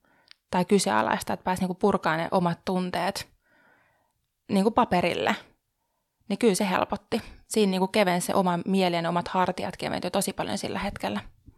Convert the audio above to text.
tai kysealaista, että pääs niinku purkaamaan ne omat tunteet niinku paperille, niin kyllä se helpotti. Siinä niinku kevensi se oma mieli ja ne omat hartiat keventyi tosi paljon sillä hetkellä.